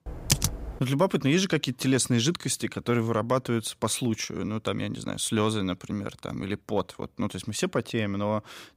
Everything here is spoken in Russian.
Ну, вот любопытно, есть же какие-то телесные жидкости, которые вырабатываются по случаю, ну, там, я не знаю, слезы, например, там, или пот. Вот, ну, то есть мы все потеем, но